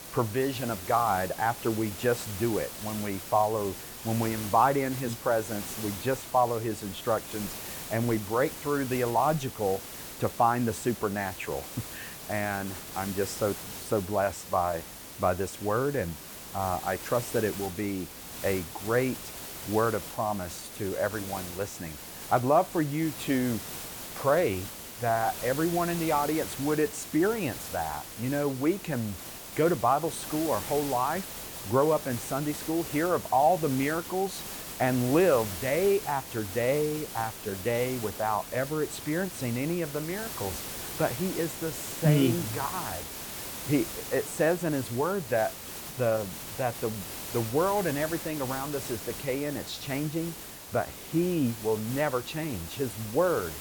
provision of god after we just do it when we follow when we invite in his presence we just follow his instructions and we break through the illogical to find the supernatural. And I'm just so, so blessed by, by this word. And uh, I trust that it will be a great word of promise to everyone listening. I'd love for you to pray that everyone in the audience would experience that. You know, we can go to Bible school our whole life, grow up in Sunday school, hear of all the miracles and live day after day after day without ever experiencing any of the miracles but he is the same Amen. god he it says in his word that the that the the world and everything around us is decaying it's changing but he will never change his word